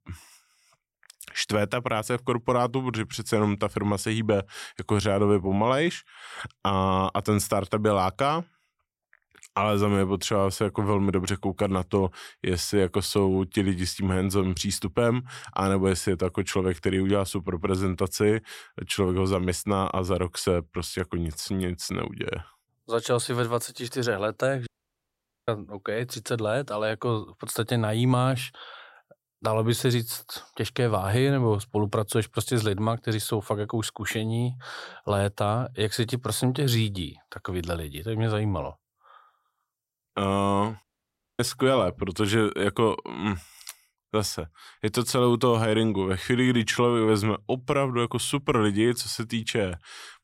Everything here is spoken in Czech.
práce v korporátu, protože přece jenom ta firma se hýbe jako řádově pomalejš a, a ten startup je láká, ale za mě potřeba se jako velmi dobře koukat na to, jestli jako jsou ti lidi s tím handzovým přístupem, anebo jestli je takový člověk, který udělá super prezentaci, člověk ho zaměstná a za rok se prostě jako nic, nic neuděje. Začal si ve 24 letech, dneska, OK, 30 let, ale jako v podstatě najímáš, dalo by se říct, těžké váhy, nebo spolupracuješ prostě s lidma, kteří jsou fakt jako už zkušení léta. Jak si ti, prosím tě, řídí takovýhle lidi? To je mě zajímalo. t... skvělé, protože jako zase, je to celé u toho hiringu, ve chvíli, kdy člověk vezme opravdu jako super lidi, co se týče,